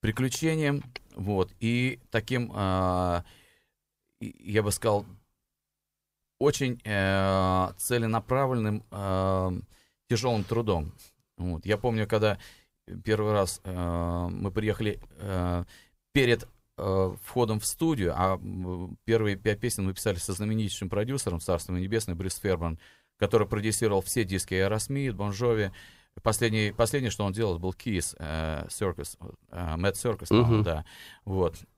вот и таким э, я бы сказал очень э, целенаправленным э, тяжелым трудом вот я помню когда первый раз э, мы приехали э, перед э, входом в студию а первые песни мы писали со знаменитым продюсером царство и небесное брюс ферман который продюсировал все диски Аэросми, Бонжови. Последнее, что он делал, был Кис, uh, Circus, Мэтт uh, Circus, uh-huh. там, да. Вот.